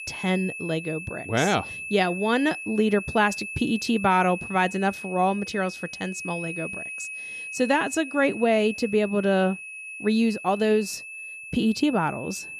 10 Lego bricks. Wow. Yeah. One liter plastic PET bottle provides enough for raw materials for 10 small Lego bricks. So that's a great way to be able to reuse all those PET bottles